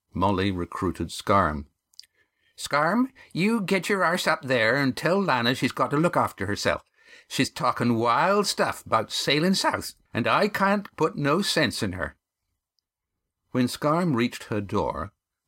Molly recruited Skarm. "'Skarm, you get your arse up there and tell Alanna she's got to look after herself. She's talking wild stuff about sailing south, and I can't put no sense in her.' When Skarm reached her door,